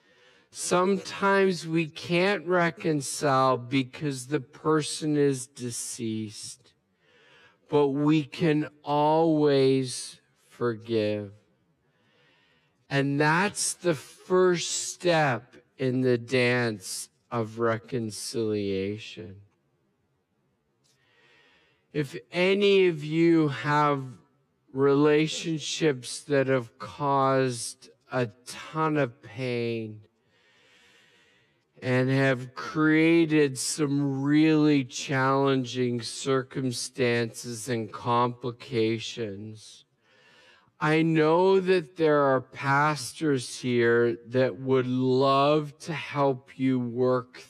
Sometimes we can't reconcile because the person is deceased, but we can always forgive. And that's the first step in the dance of reconciliation. If any of you have relationships that have caused a ton of pain and have created some really challenging circumstances and complications, I know that there are pastors here that would love to help you work